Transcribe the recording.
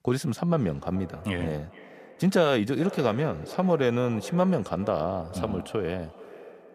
곧 있으면 3만 명 갑니다. 예. 예. 진짜 이제 이렇게 제이 가면 3월에는 10만 명 간다. 3월 음. 초에